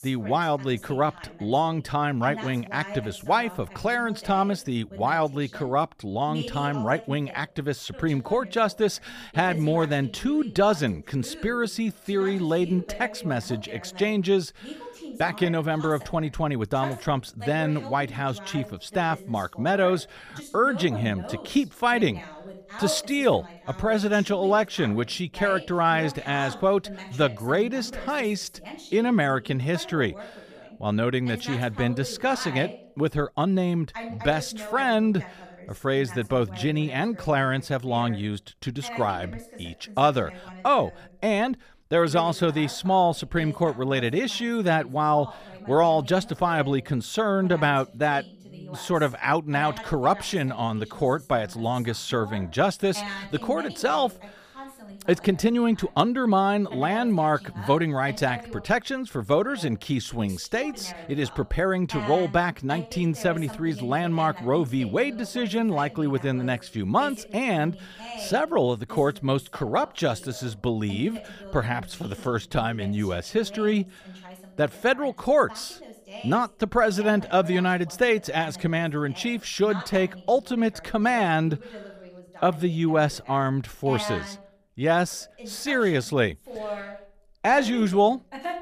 the wildly corrupt, longtime right wing activist wife of Clarence Thomas, the wildly corrupt, longtime right wing activist Supreme Court Justice, had more than two dozen conspiracy theory laden text message exchanges. Back in November of 2020, with Donald Trump's then White House Chief of Staff, Mark Meadows, urging him to keep fighting to steal a presidential election, which she characterized as, quote, the greatest heist in American history, while noting that she had been discussing it with her unnamed best friend, a phrase that both Ginny and Clarence have long used to describe each other. Oh, and. There is also the small Supreme Court related issue that while we're all justifiably concerned about that sort of out and out corruption on the court by its longest serving justice, the court itself. It's continuing to undermine landmark Voting Rights Act protections for voters in key swing states. It is preparing to roll back 1973's landmark Roe v. Wade decision, likely within the next few months. And several of the court's most corrupt justices believe, perhaps for the first time in U.S. history, that federal courts, not the President of the United States as Commander in Chief, should take ultimate command of the U.S. Armed Forces. Yes, seriously. As usual,